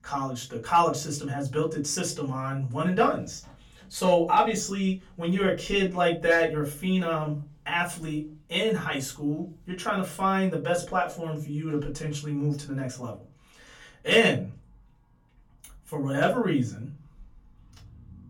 College, the college system has built its system on one and done's. So obviously, when you're a kid like that, you're a phenom athlete in high school, you're trying to find the best platform for you to potentially move to the next level. And for whatever reason.